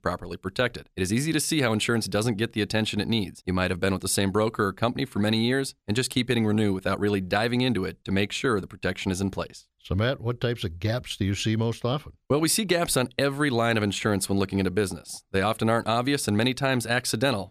properly protected. It is easy to see how insurance doesn't get the attention it needs. You might have been with the same broker or company for many years and just keep hitting renew without really diving in to it to make sure the protection is in place so Matt, what types of gaps do you see most often? Well, we see gaps on every line of insurance when looking at a business. They often aren't obvious and many times accidental,